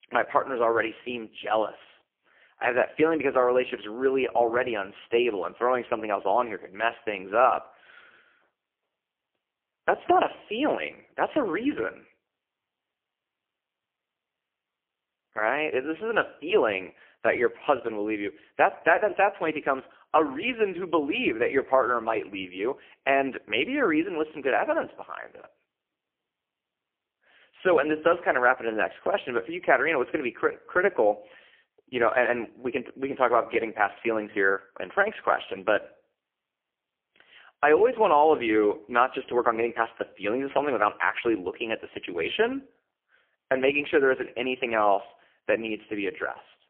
my partners already seem jealous. I have that feeling because our relationship is really already unstable and throwing something else on here could mess things up. That's not a feeling, that's a reason. Right, this isn't a feeling that your husband will leave you. That, that that at that point becomes a reason to believe that your partner might leave you, and maybe a reason with some good evidence behind it. So, and this does kind of wrap into the next question. But for you, Katarina, what's going to be crit- critical, you know, and, and we can we can talk about getting past feelings here in Frank's question. But I always want all of you not just to work on getting past the feelings of something without actually looking at the situation and making sure there isn't anything else. That needs to be addressed.